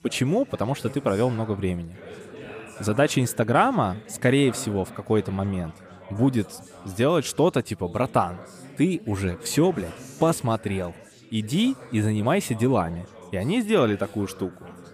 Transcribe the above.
Почему? Потому что ты провел много времени. Задача Инстаграма, скорее всего, в какой-то момент будет сделать что-то типа, братан, ты уже все, блядь, посмотрел. Иди и занимайся делами. И они сделали такую штуку,